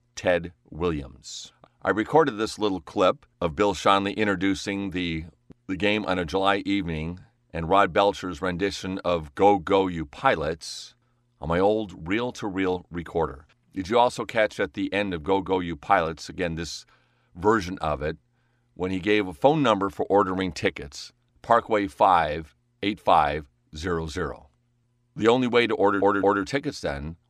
Ted Williams. I recorded this little clip of Bill Shanley introducing the, the game on a July evening and Rod Belcher's rendition of Go, Go You Pilots on my old reel to reel recorder. Did you also catch at the end of Go, Go You Pilots, again, this version of it, when he gave a phone number for ordering tickets? Parkway 58500. The only way to order tickets then